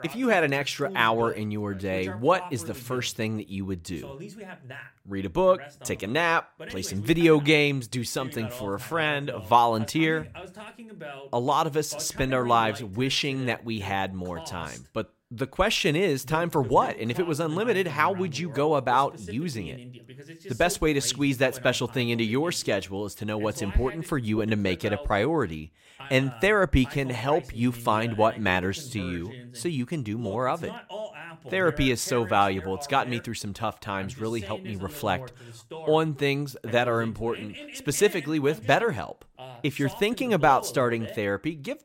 If you had an extra hour in your day, what is the first thing that you would do? Read a book, take a nap, play some video games, do something for a friend, volunteer. A lot of us spend our lives wishing that we had more time. But the question is time for what? And if it was unlimited, how would you go about using it? The best way to squeeze that special thing into your schedule is to know what's important for you and to make it a priority. And therapy can help you find what matters to you so you can do more of it. Therapy is so valuable. It's gotten me through some tough times, really helped me reflect on things that are important, specifically with BetterHelp. If you're thinking about starting therapy, give